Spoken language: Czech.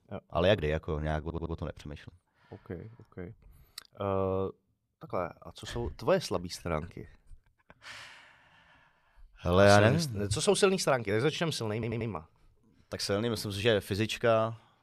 Ale jak jde, jako nějak o to nepřemýšlím. Okay, okay. Uh, takhle, a co jsou tvoje slabé stránky? Hele, no, já co, nemě, co jsou silné stránky? Tak začneme silnejma. Tak silný, myslím si, že je fyzička,